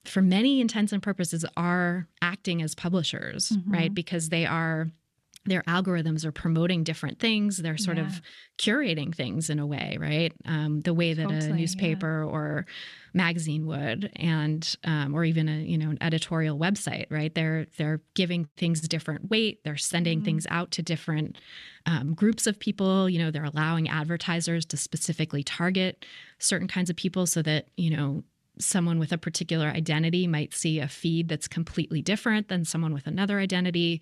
for many intents and purposes are acting as publishers mm-hmm. right because they are their algorithms are promoting different things. They're sort yeah. of curating things in a way, right? Um, the way that Hopefully, a newspaper yeah. or magazine would, and um, or even a you know an editorial website, right? They're they're giving things different weight. They're sending mm-hmm. things out to different um, groups of people. You know, they're allowing advertisers to specifically target certain kinds of people so that you know someone with a particular identity might see a feed that's completely different than someone with another identity